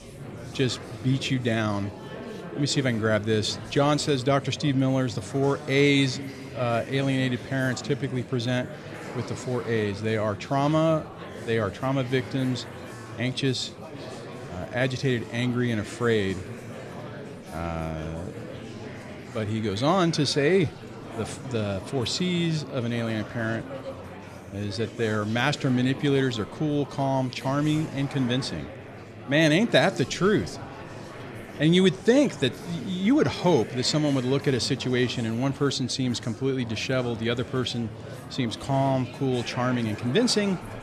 just beat you down. Let me see if I can grab this. John says Dr. Steve Miller's the four a's uh alienated parents typically present with the four a's they are trauma, they are trauma victims, anxious, uh, agitated, angry, and afraid uh, but he goes on to say. The, the four C's of an alien parent is that their master manipulators are cool, calm, charming, and convincing. Man, ain't that the truth? And you would think that, you would hope that someone would look at a situation and one person seems completely disheveled, the other person seems calm, cool, charming, and convincing,